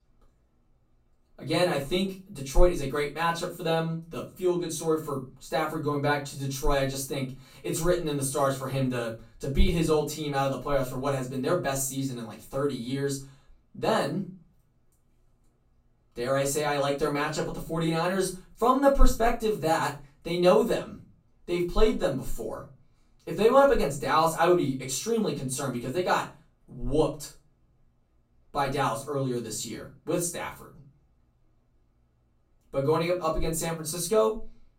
Again, I think Detroit is a great matchup for them. The feel good story for Stafford going back to Detroit. I just think it's written in the stars for him to to beat his old team out of the playoffs for what has been their best season in like 30 years. Then, dare I say I like their matchup with the 49ers from the perspective that they know them. They've played them before. If they went up against Dallas, I would be extremely concerned because they got whooped by Dallas earlier this year with Stafford. But going up against San Francisco,